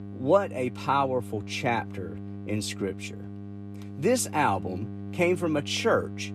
What a powerful chapter in Scripture! This album came from a church